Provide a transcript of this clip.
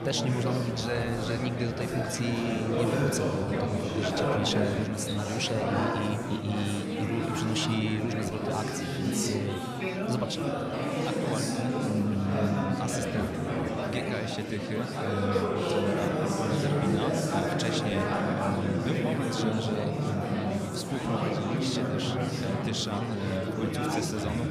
Też nie można mówić, że, że nigdy do tej funkcji nie wrócę, bo, bo tak naprawdę życie pisze różne scenariusze i, i, i, i, i, ro- i przynosi różne zwroty akcji, więc yy, zobaczymy. Aktualnie mm, asystent. W GKS-ie Tychy u trenera Artura Derbina. Wcześniej był moment, że, że współprowadziliście też Tyszan w końcówce sezonu,